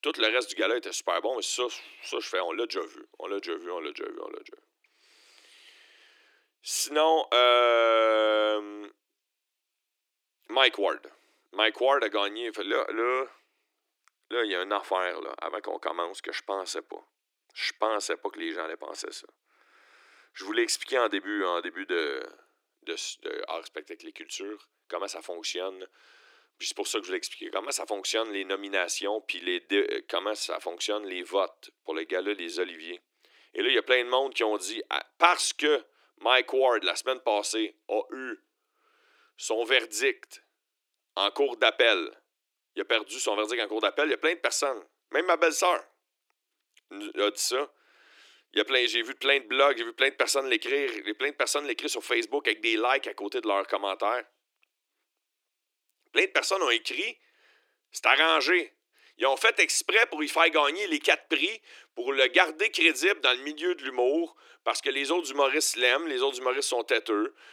tout le reste du gala était super bon. mais ça, ça, je fais, on l'a déjà vu. On l'a déjà vu, on l'a déjà vu, on l'a déjà vu. Sinon, euh... Mike Ward. Mike Ward a gagné. Là, il là, là, y a une affaire là, avant qu'on commence que je pensais pas. Je pensais pas que les gens allaient penser ça. Je vous l'ai expliqué en début, en début de de, de, de Spectacle avec les cultures, comment ça fonctionne. Puis c'est pour ça que je voulais expliquer Comment ça fonctionne les nominations, puis les de, euh, comment ça fonctionne les votes pour le gars, là, les gars-là, les Oliviers. Et là, il y a plein de monde qui ont dit, parce que Mike Ward, la semaine passée, a eu son verdict en cours d'appel, il a perdu son verdict en cours d'appel, il y a plein de personnes, même ma belle sœur a dit ça. Il y a plein, j'ai vu plein de blogs, j'ai vu plein de personnes l'écrire, et plein de personnes l'écrire sur Facebook avec des likes à côté de leurs commentaires. Plein de personnes ont écrit, c'est arrangé. Ils ont fait exprès pour y faire gagner les quatre prix, pour le garder crédible dans le milieu de l'humour, parce que les autres humoristes l'aiment, les autres humoristes sont têteux.